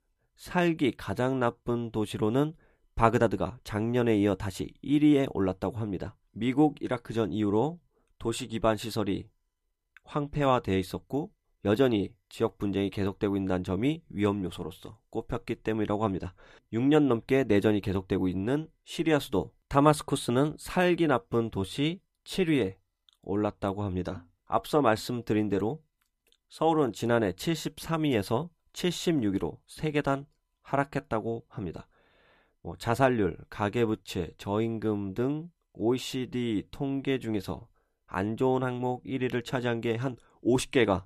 살기 가장 나쁜 도시로는 바그다드가 작년에 이어 다시 1위에 올랐다고 합니다. 미국 이라크전 이후로 도시기반 시설이 황폐화되어 있었고 여전히 지역 분쟁이 계속되고 있다는 점이 위험요소로서 꼽혔기 때문이라고 합니다. 6년 넘게 내전이 계속되고 있는 시리아 수도 사마스쿠스는 살기 나쁜 도시 7위에 올랐다고 합니다. 앞서 말씀드린 대로 서울은 지난해 73위에서 76위로 세계단 하락했다고 합니다. 뭐 자살률, 가계부채, 저임금 등 OECD 통계 중에서 안좋은 항목 1위를 차지한 게한 50개가